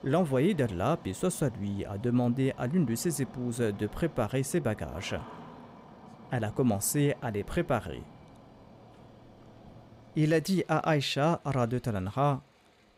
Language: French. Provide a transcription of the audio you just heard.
L'envoyé d'Allah et ce soit lui a demandé à l'une de ses épouses de préparer ses bagages. Elle a commencé à les préparer. Il a dit à Aïcha